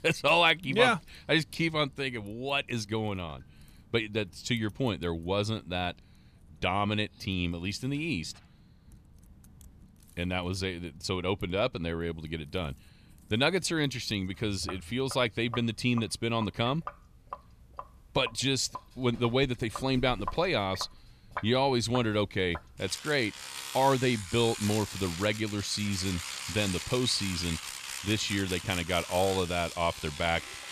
That's all so I keep yeah. on, I just keep on thinking what is going on? But that's to your point. there wasn't that dominant team at least in the East. and that was a, so it opened up and they were able to get it done. The nuggets are interesting because it feels like they've been the team that's been on the come. But just when the way that they flamed out in the playoffs, you always wondered, okay, that's great. Are they built more for the regular season than the postseason? This year they kind of got all of that off their back